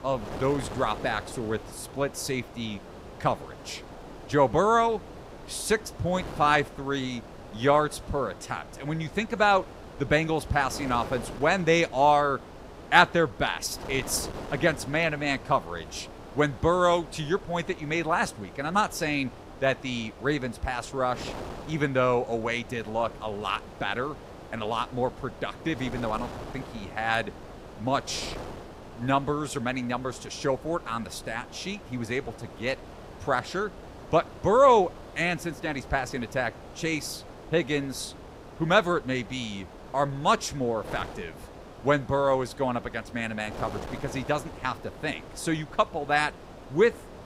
of those dropbacks were with split safety coverage. Joe Burrow, 6.53 yards per attempt. And when you think about the Bengals passing offense, when they are at their best, it's Against man to man coverage, when Burrow, to your point that you made last week, and I'm not saying that the Ravens pass rush, even though away did look a lot better and a lot more productive, even though I don't think he had much numbers or many numbers to show for it on the stat sheet, he was able to get pressure. But Burrow and Cincinnati's passing attack, Chase, Higgins, whomever it may be, are much more effective. When Burrow is going up against man to man coverage, because he doesn't have to think. So you couple that with